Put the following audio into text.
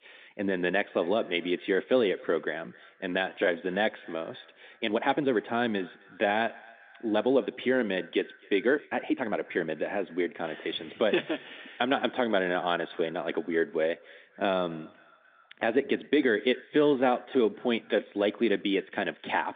And then the next level up, maybe it's your affiliate program and that drives the next most. And what happens over time is that level of the pyramid gets bigger i hate talking about a pyramid that has weird connotations but i'm not i'm talking about it in an honest way not like a weird way um as it gets bigger it fills out to a point that's likely to be its kind of